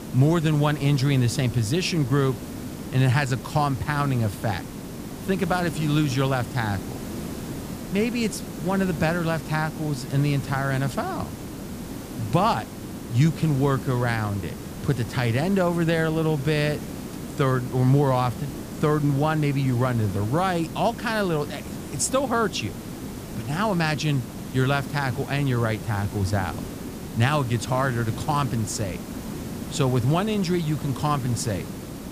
More than one injury in the same position group, and it has a compounding effect. Think about if you lose your left tackle maybe it's one of the better left tackles in the entire NFL but you can work around it put the tight end over there a little bit third or more often third and one maybe you run to the right all kind of little it still hurts you but now imagine your left tackle and your right tackle is out now it gets harder to compensate so with one injury you can compensate